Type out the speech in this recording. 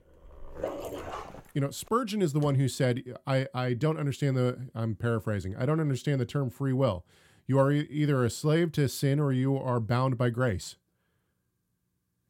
You know, Spurgeon is the one who said, I, "I don't understand the I'm paraphrasing. I don't understand the term free will. You are e- either a slave to sin or you are bound by grace."